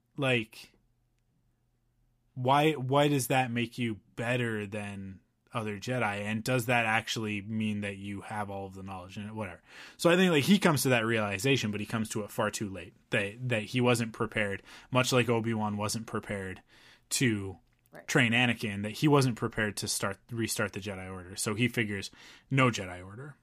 like why why does that make you better than other Jedi, and does that actually mean that you have all of the knowledge in it? whatever? So I think like he comes to that realization, but he comes to it far too late. That that he wasn't prepared, much like Obi Wan wasn't prepared to right. train Anakin, that he wasn't prepared to start restart the Jedi Order. So he figures no Jedi Order.